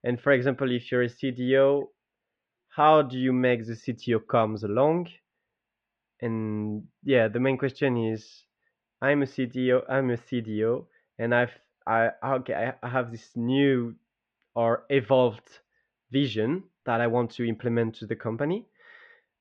And for example, if you're a CDO, how do you make the CTO comes along? And yeah, the main question is, I'm a CDO. I'm a CDO, and I've I okay, I have this new or evolved vision that I want to implement to the company,